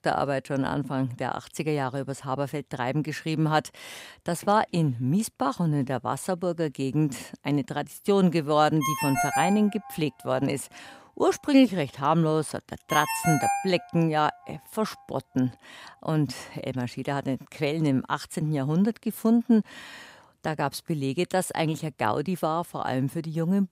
schon Anfang der 80er Jahre über das Haberfeldtreiben geschrieben hat. Das war in Miesbach und in der Wasserburger Gegend eine Tradition geworden, die von Vereinen gepflegt worden ist. Ursprünglich recht harmlos, hat der Tratzen, der Blecken, ja, verspotten. Und Elmar Schieder hat Quellen im 18. Jahrhundert gefunden. Da gab es Belege, dass eigentlich ein Gaudi war, vor allem für die jungen